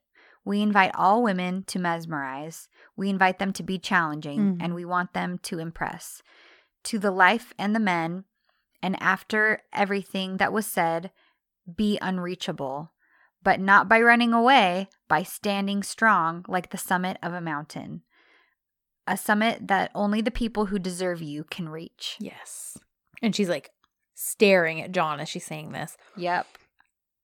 we invite all women to mesmerize we invite them to be challenging mm-hmm. and we want them to impress to the life and the men and after everything that was said. Be unreachable, but not by running away, by standing strong like the summit of a mountain. A summit that only the people who deserve you can reach. Yes. And she's like staring at John as she's saying this. Yep.